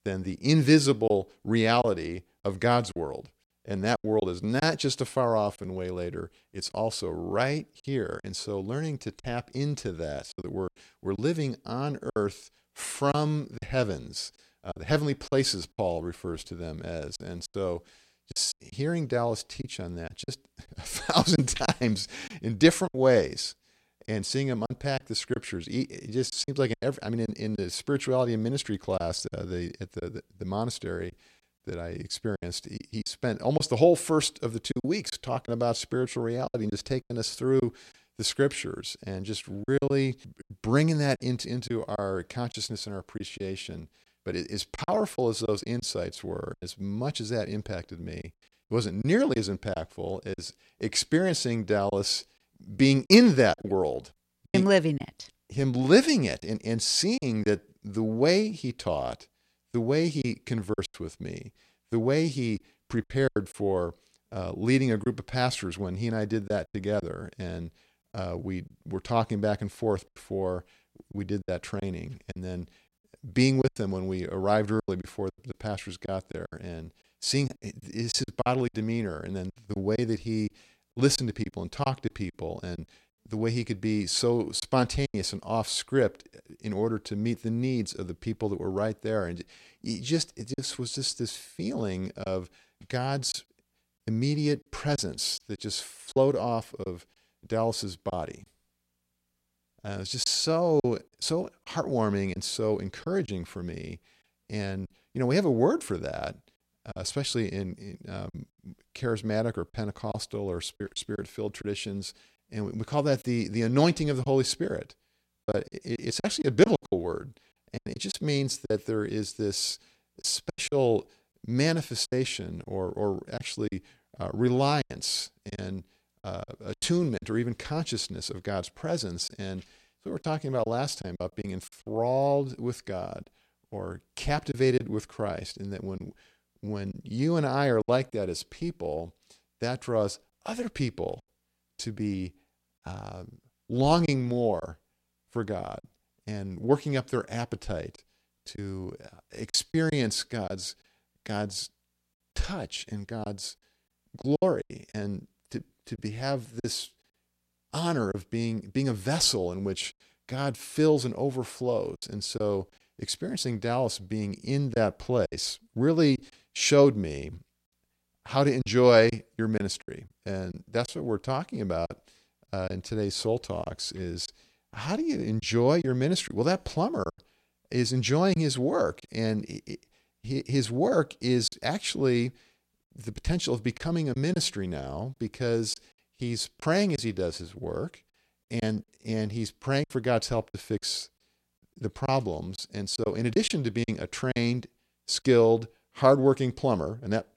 than the invisible reality of God's world. And that world is not just a far off and way later, it's also right here. And so, learning to tap into that so that we're, we're living on earth from the heavens uh, the heavenly places paul refers to them as and so just hearing dallas teach on that just a thousand times in different ways and seeing him unpack the scriptures he, it just seems like in i mean in, in the spirituality and ministry class uh, the, at the, the monastery that i experienced he spent almost the whole first of the two weeks talking about spiritual reality and just taking us through the scriptures and just really bringing that into our consciousness and our appreciation but as powerful as those insights were and as much as that impacted me it wasn't nearly as impactful as experiencing dallas being in that world him be, living it him living it and, and seeing that the way he taught the way he conversed with me the way he prepared for uh, leading a group of pastors when he and i did that together and uh, we were talking back and forth before we did that training. And then being with them when we arrived early before the, the pastors got there and seeing his bodily demeanor and then the way that he listened to people and talked to people and the way he could be so spontaneous and off script in order to meet the needs of the people that were right there. And it just, it just was just this feeling of God's immediate presence that just flowed off of. Dallas's body. Uh, it's just so, so heartwarming and so encouraging for me, and you know we have a word for that, uh, especially in, in um, charismatic or Pentecostal or spirit, spirit-filled traditions, and we, we call that the the anointing of the Holy Spirit. But it, it's actually a biblical word, and it just means that there is this special manifestation or or actually uh, reliance and. Uh, attunement, or even consciousness of God's presence, and so we were talking about last time about being enthralled with God or captivated with Christ, and that when when you and I are like that as people, that draws other people to be uh, longing more for God and working up their appetite to experience God's God's touch and God's glory and to be, have this honor of being, being a vessel in which god fills and overflows and so experiencing dallas being in that place really showed me how to enjoy your ministry and that's what we're talking about uh, in today's soul talks is how do you enjoy your ministry well that plumber is enjoying his work and he, his work is actually the potential of becoming a ministry now because he's praying as he does his work and and he's praying for god's help to fix the problems and so in addition to being a trained skilled hardworking plumber and that